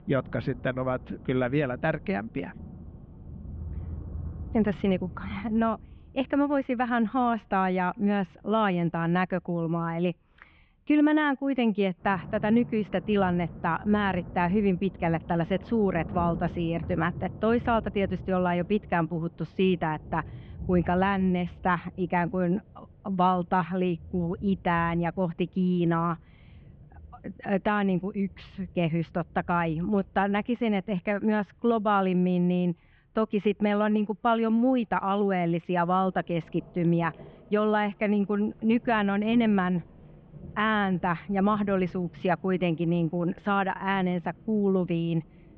jotka sitten ovat kyllä vielä tärkeämpiä. Entäs Sinikukka? No ehkä mä voisin vähän haastaa ja myös laajentaa näkökulmaa, eli Kyllä mä näen kuitenkin, että tätä nykyistä tilannetta määrittää hyvin pitkälle tällaiset suuret valtasiirtymät. siirtymät. toisaalta tietysti ollaan jo pitkään puhuttu siitä, että kuinka lännestä ikään kuin valta liikkuu itään ja kohti Kiinaa. Tämä on niin kuin yksi kehys totta kai, mutta näkisin, että ehkä myös globaalimmin, niin toki sitten meillä on niin kuin paljon muita alueellisia valtakeskittymiä, jolla ehkä niin kuin nykyään on enemmän ääntä ja mahdollisuuksia kuitenkin niin saada äänensä kuuluviin